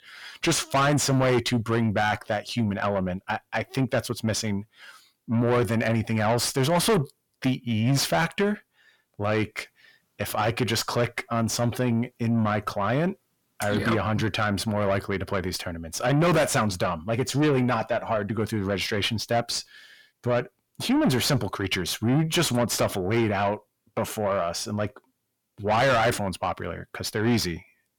just find some way to bring back that human element. I I think that's what's missing more than anything else. There's also, the ease factor. Like if I could just click on something in my client, I would yep. be a hundred times more likely to play these tournaments. I know that sounds dumb. Like it's really not that hard to go through the registration steps, but humans are simple creatures. We just want stuff laid out before us. And like, why are iPhones popular? Cause they're easy.